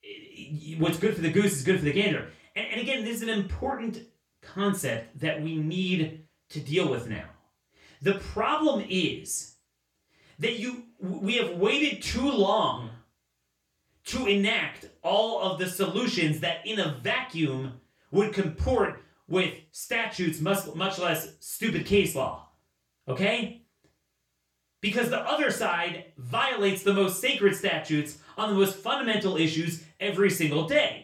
what's good for the goose is good for the gander. And and again, this is an important concept that we need to deal with now. The problem is that you we have waited too long to enact all of the solutions that in a vacuum would comport with statutes, much less stupid case law. Okay? Because the other side violates the most sacred statutes on the most fundamental issues every single day.